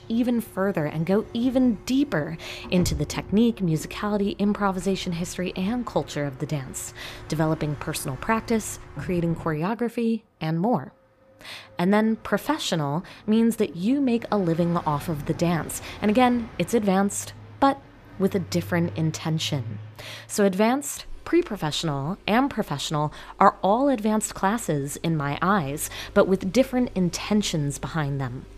even further and go even deeper into the technique, musicality, improvisation, history, and culture of the dance, developing personal practice, creating choreography, and more. And then professional means that you make a living off of the dance. And again, it's advanced, but with a different intention. So, advanced, pre professional, and professional are all advanced classes in my eyes, but with different intentions behind them.